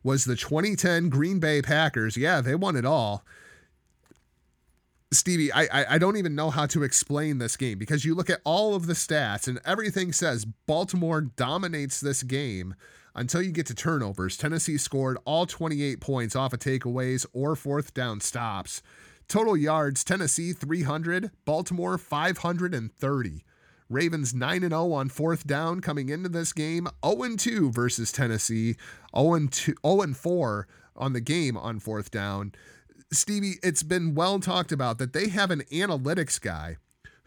was the 2010 Green Bay Packers. Yeah, they won it all stevie I, I I don't even know how to explain this game because you look at all of the stats and everything says baltimore dominates this game until you get to turnovers tennessee scored all 28 points off of takeaways or fourth down stops total yards tennessee 300 baltimore 530 ravens 9-0 on fourth down coming into this game owen 2 versus tennessee owen 2-0 4 on the game on fourth down Stevie, it's been well talked about that they have an analytics guy